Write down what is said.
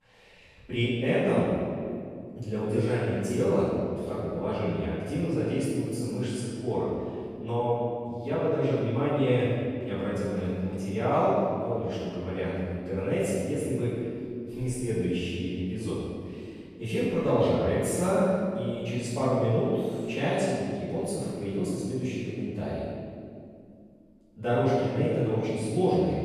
При этом для удержания тела вот в таком положении активно задействуются мышцы кора. Но я бы даже внимание не обратил на этот материал, мало ли что говорят в интернете, если бы не следующий эпизод. Эфир продолжается, и через пару минут в чате двух японцев появился следующий комментарий. Дорожки Нейтана очень сложные,